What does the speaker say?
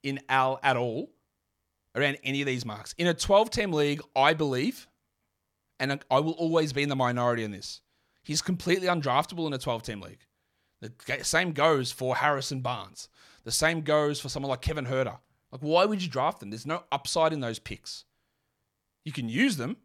in al at all around any of these marks in a 12 team league i believe and i will always be in the minority in this he's completely undraftable in a 12 team league the same goes for Harrison Barnes. The same goes for someone like Kevin Herter. Like, why would you draft them? There's no upside in those picks. You can use them,